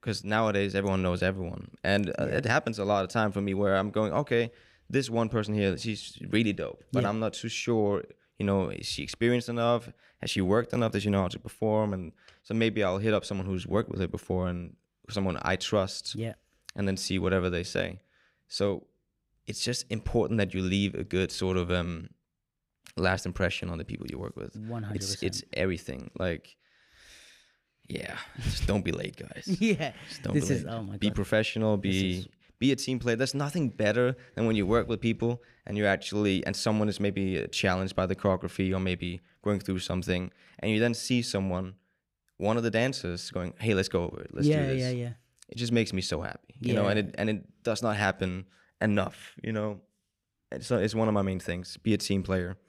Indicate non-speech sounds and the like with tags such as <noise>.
nowadays everyone knows everyone, and yeah. it happens a lot of time for me where I'm going. Okay, this one person here, she's really dope, but yeah. I'm not too sure. You know, is she experienced enough? Has she worked enough? Does she know how to perform? And so maybe I'll hit up someone who's worked with her before and. Someone I trust, yeah, and then see whatever they say. So it's just important that you leave a good sort of um last impression on the people you work with it's, it's everything, like, yeah, just don't be <laughs> late, guys. Yeah, just don't this be is late. oh my god, be professional, be is... be a team player. There's nothing better than when you work with people and you actually and someone is maybe challenged by the choreography or maybe going through something, and you then see someone. One of the dancers going, "Hey, let's go over it. Let's yeah, do this." Yeah, yeah, yeah. It just makes me so happy, you yeah. know. And it and it does not happen enough, you know. It's so it's one of my main things. Be a team player.